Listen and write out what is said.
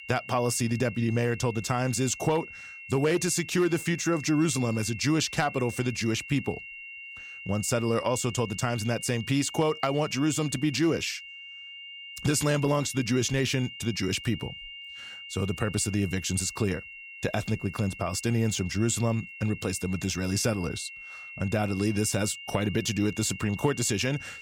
That policy, the deputy mayor told the Times, is, quote, the way to secure the future of Jerusalem as a Jewish capital for the Jewish people. One settler also told the Times in that same piece, quote, I want Jerusalem to be Jewish. This land belongs to the Jewish nation, to the Jewish people. So the purpose of the evictions is clear to ethnically cleanse Palestinians from Jerusalem and replace them with Israeli settlers. Undoubtedly, this has quite a bit to do with the Supreme Court decision,